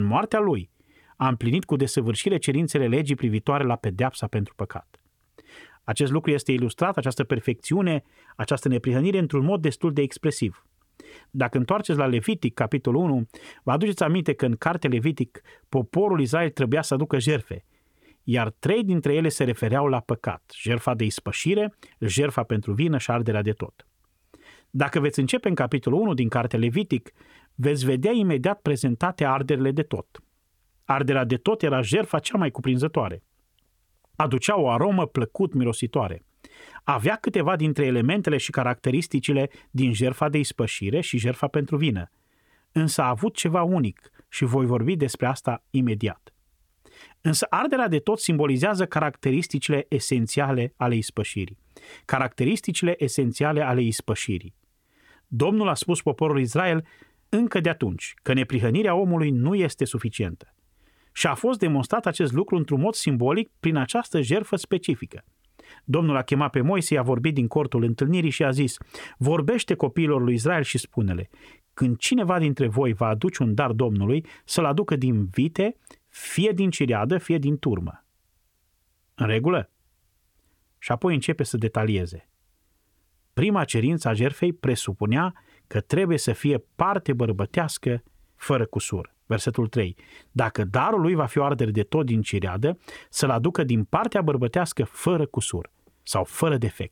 moartea lui a împlinit cu desăvârșire cerințele legii privitoare la pedeapsa pentru păcat. Acest lucru este ilustrat, această perfecțiune, această neprihănire, într-un mod destul de expresiv. Dacă întoarceți la Levitic, capitolul 1, vă aduceți aminte că în cartea Levitic, poporul Israel trebuia să aducă jerfe, iar trei dintre ele se refereau la păcat, jerfa de ispășire, jerfa pentru vină și arderea de tot. Dacă veți începe în capitolul 1 din Cartea Levitic, veți vedea imediat prezentate arderile de tot. Arderea de tot era jertfa cea mai cuprinzătoare. Aducea o aromă plăcut mirositoare. Avea câteva dintre elementele și caracteristicile din jerfa de ispășire și jerfa pentru vină. Însă a avut ceva unic și voi vorbi despre asta imediat. Însă arderea de tot simbolizează caracteristicile esențiale ale ispășirii. Caracteristicile esențiale ale ispășirii. Domnul a spus poporul Israel încă de atunci că neprihănirea omului nu este suficientă. Și a fost demonstrat acest lucru într-un mod simbolic prin această jerfă specifică. Domnul a chemat pe Moise, și a vorbit din cortul întâlnirii și a zis, vorbește copiilor lui Israel și spune-le, când cineva dintre voi va aduce un dar Domnului, să-l aducă din vite, fie din ciriadă, fie din turmă. În regulă? Și apoi începe să detalieze. Prima cerință a jerfei presupunea că trebuie să fie parte bărbătească fără cusur. Versetul 3. Dacă darul lui va fi o ardere de tot din cireadă, să-l aducă din partea bărbătească fără cusur sau fără